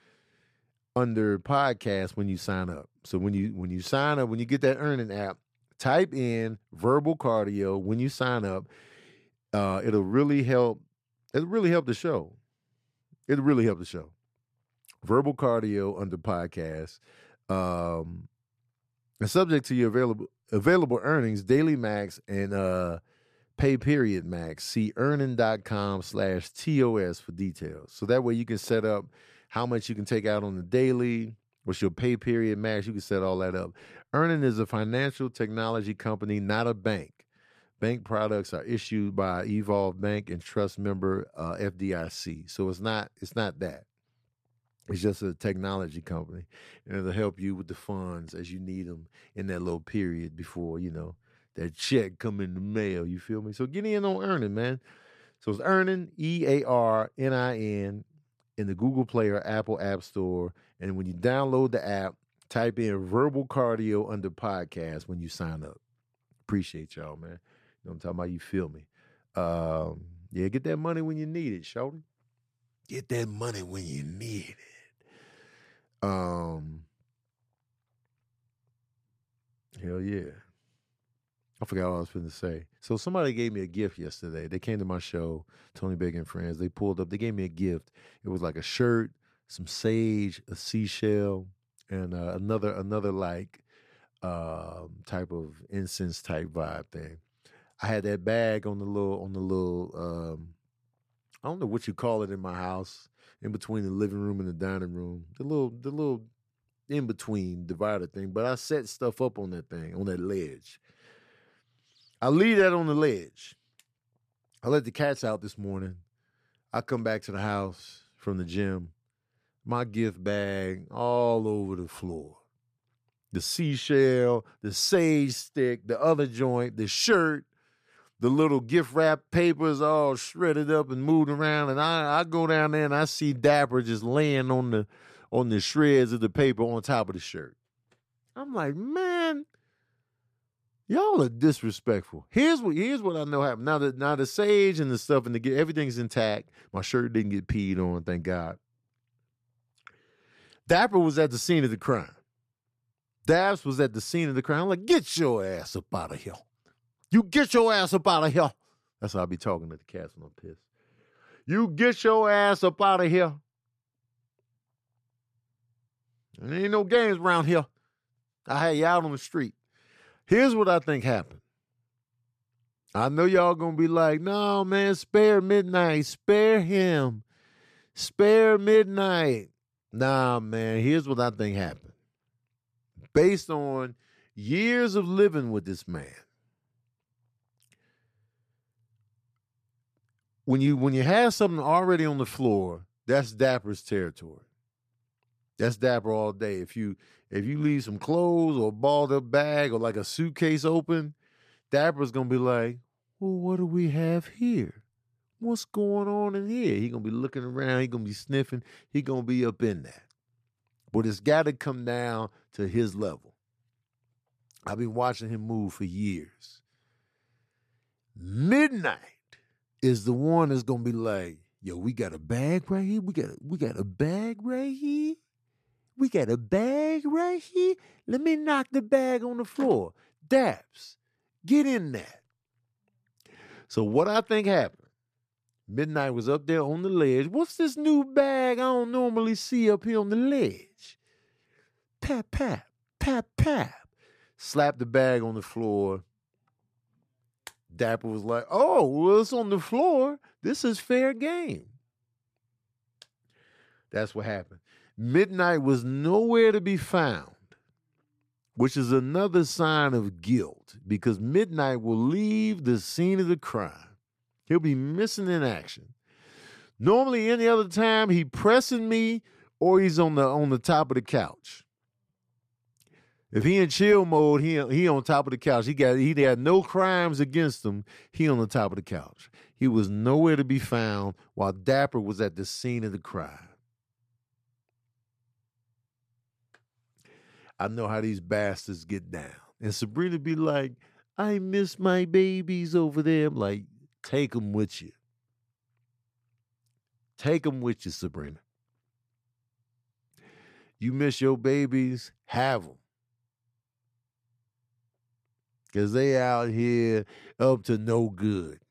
under podcast when you sign up so when you when you sign up when you get that earning app type in verbal cardio when you sign up uh it'll really help it'll really help the show it'll really help the show verbal cardio under podcast um and subject to your available available earnings, daily max, and uh pay period max, see earning.com slash TOS for details. So that way you can set up how much you can take out on the daily. What's your pay period max? You can set all that up. Earning is a financial technology company, not a bank. Bank products are issued by Evolve Bank and Trust Member uh, FDIC. So it's not, it's not that. It's just a technology company, and it'll help you with the funds as you need them in that little period before, you know, that check come in the mail. You feel me? So get in on Earning, man. So it's Earning, E-A-R-N-I-N, in the Google Play or Apple App Store. And when you download the app, type in Verbal Cardio under Podcast when you sign up. Appreciate y'all, man. You know what I'm talking about? You feel me? Um, yeah, get that money when you need it, shorty. Get that money when you need it um Hell yeah i forgot what i was going to say so somebody gave me a gift yesterday they came to my show tony big and friends they pulled up they gave me a gift it was like a shirt some sage a seashell and uh, another another like um uh, type of incense type vibe thing i had that bag on the little on the little um i don't know what you call it in my house in between the living room and the dining room the little the little in between divider thing but i set stuff up on that thing on that ledge i leave that on the ledge i let the cats out this morning i come back to the house from the gym my gift bag all over the floor the seashell the sage stick the other joint the shirt. The little gift wrap papers all shredded up and moved around. And I, I go down there and I see Dapper just laying on the on the shreds of the paper on top of the shirt. I'm like, man, y'all are disrespectful. Here's what, here's what I know happened. Now that now the sage and the stuff and the everything's intact. My shirt didn't get peed on, thank God. Dapper was at the scene of the crime. Dabs was at the scene of the crime. I'm like, get your ass up out of here. You get your ass up out of here. That's how I will be talking to the cats on I'm pissed. You get your ass up out of here. There ain't no games around here. I had y'all on the street. Here's what I think happened. I know y'all gonna be like, "No man, spare midnight, spare him, spare midnight." Nah, man. Here's what I think happened. Based on years of living with this man. When you, when you have something already on the floor, that's Dapper's territory. That's Dapper all day. If you, if you leave some clothes or a balled up bag or like a suitcase open, Dapper's going to be like, Well, what do we have here? What's going on in here? He's going to be looking around. He's going to be sniffing. He's going to be up in that. But it's got to come down to his level. I've been watching him move for years. Midnight. Is the one that's gonna be like, Yo, we got a bag right here. We got, a, we got a bag right here. We got a bag right here. Let me knock the bag on the floor. Daps, get in that. So what I think happened? Midnight was up there on the ledge. What's this new bag I don't normally see up here on the ledge? Pap, pap, pap, pap. Slap the bag on the floor. Dapper was like, "Oh, well, it's on the floor. This is fair game." That's what happened. Midnight was nowhere to be found, which is another sign of guilt because Midnight will leave the scene of the crime. He'll be missing in action. Normally any other time he pressing me or he's on the, on the top of the couch. If he in chill mode, he, he on top of the couch. He got he they had no crimes against him. He on the top of the couch. He was nowhere to be found while Dapper was at the scene of the crime. I know how these bastards get down. And Sabrina be like, "I miss my babies over there. I'm like, take them with you. Take them with you, Sabrina. You miss your babies. Have them." Cause they out here up to no good.